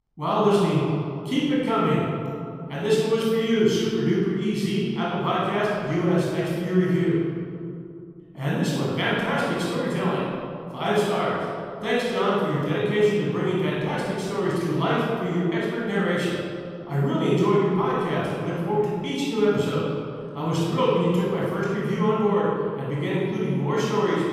while listening. Keep it coming. And this one was for you, super duper easy Apple Podcast US. Thanks for your review and this one fantastic storytelling five stars thanks john for your dedication to bringing fantastic stories to life through your expert narration i really enjoy your podcast and look forward to each new episode i was thrilled when you took my first review on board and began including more stories